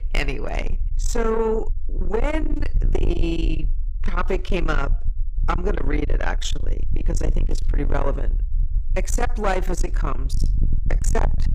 anyway. So, when the topic came up, I'm going to read it actually because I think it's pretty relevant. Accept life as it comes. Accept